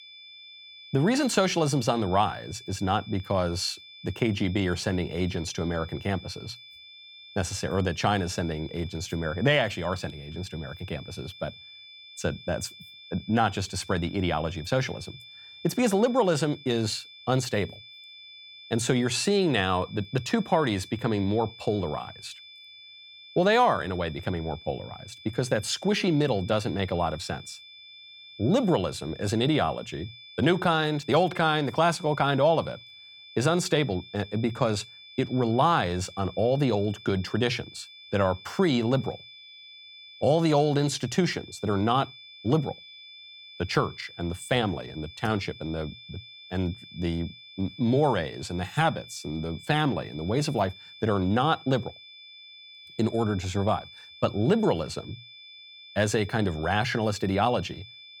The reason socialism's on the rise is not because the KGB are sending agents to American campuses, or that China is sending agents to America. They actually are sending agents to American campuses, but. So that's not just to spread the ideology of socialism. It's because liberalism is unstable. And so you're seeing now that the two parties becoming more polarized. Well, they are in a way becoming more polarized because that squishy middle doesn't make a lot of sense. Liberalism as an ideology, the new kind, the old kind, the classical kind, all of it is unstable because it relies on all the old good traditions that are pre-liberal. All the old institutions that are not liberal, the church and the family and the township and the, the, and the mores and the habits and the family and the ways of life that are not liberal in order to survive. But liberalism, as a kind of rationalist ideology,